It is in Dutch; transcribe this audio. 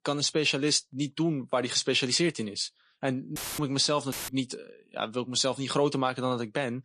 kan een specialist niet doen waar die gespecialiseerd in is. En noem ik mezelf natuurlijk niet ja, wil ik mezelf niet groter maken dan dat ik ben,